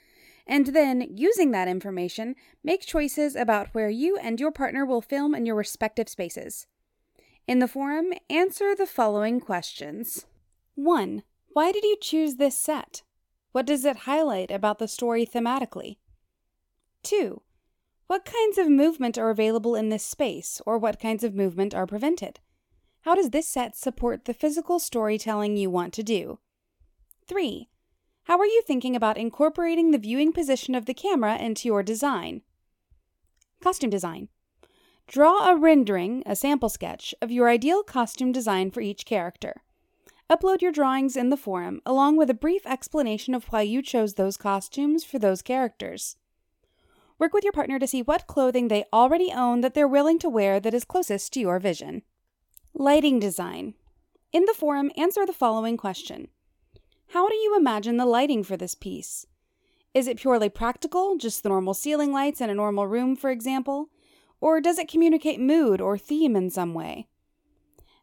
And then, using that information, make choices about where you and your partner will film in your respective spaces. In the forum, answer the following questions 1. Why did you choose this set? What does it highlight about the story thematically? 2. What kinds of movement are available in this space, or what kinds of movement are prevented? How does this set support the physical storytelling you want to do? 3. How are you thinking about incorporating the viewing position of the camera into your design? Costume Design Draw a rendering, a sample sketch, of your ideal costume design for each character. Upload your drawings in the forum, along with a brief explanation of why you chose those costumes for those characters. Work with your partner to see what clothing they already own that they're willing to wear that is closest to your vision. Lighting design. In the forum, answer the following question How do you imagine the lighting for this piece? Is it purely practical, just the normal ceiling lights in a normal room, for example? Or does it communicate mood or theme in some way?